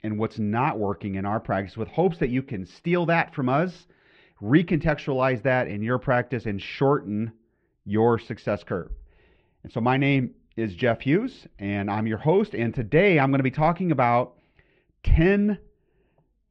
and what's not working in our practice, with hopes that you can steal that from us, recontextualize that in your practice, and shorten your success curve. And so, my name is Jeff Hughes, and I'm your host. And today, I'm gonna to be talking about 10